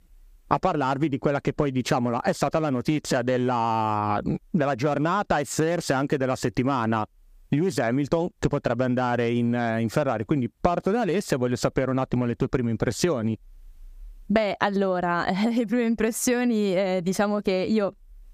a parlarvi di quella che poi, diciamola, è stata la notizia della, della giornata, e forse anche della settimana, Lewis Hamilton, che potrebbe andare in, in Ferrari. Quindi parto da Alessia e voglio sapere un attimo le tue prime impressioni. Beh, allora, eh, le prime impressioni, eh, diciamo che io...